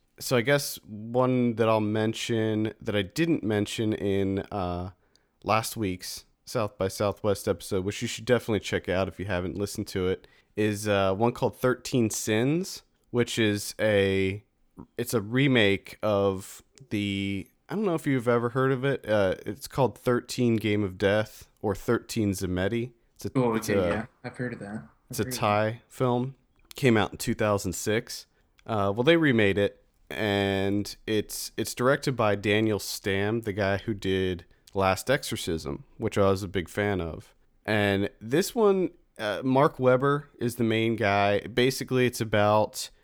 so i guess one that i'll mention that i didn't mention in uh, last week's south by southwest episode, which you should definitely check out if you haven't listened to it, is uh, one called 13 sins, which is a it's a remake of the, i don't know if you've ever heard of it. Uh, it's called 13 game of death or 13 zemetti. It's, oh, okay, it's a, yeah, i've heard of that. I've it's a thai that. film. came out in 2006. Uh, well, they remade it and it's it's directed by daniel stamm the guy who did last exorcism which i was a big fan of and this one uh, mark weber is the main guy basically it's about